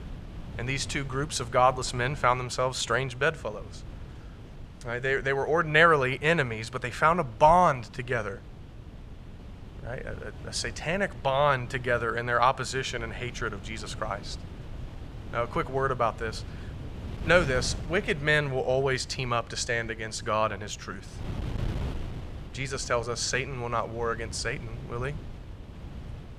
And these two groups of godless men found themselves strange bedfellows. Right, they, they were ordinarily enemies, but they found a bond together. Right? A, a, a satanic bond together in their opposition and hatred of Jesus Christ. Now, a quick word about this. Know this wicked men will always team up to stand against God and His truth. Jesus tells us Satan will not war against Satan, will he?